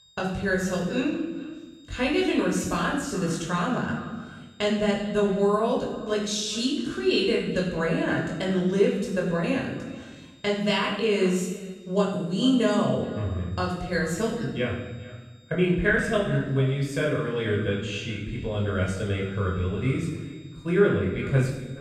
of Paris Hilton, kind of in response to this trauma, and that the world, like she created the brand and lived the brand. And that is what we know mm-hmm. of Paris Hilton. Yeah. I mean, Paris Hilton, when you said earlier that she, people underestimate her abilities, clearly, because.